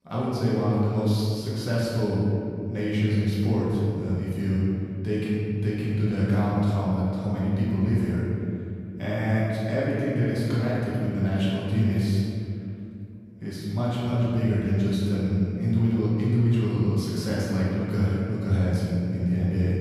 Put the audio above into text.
I would say one of the most successful nations in sport, uh, if you take in, take into the account how much how many people live here, and everything that is connected with the national team is is much much bigger than just an individual individual success like Luca Luca has in, in the NBA.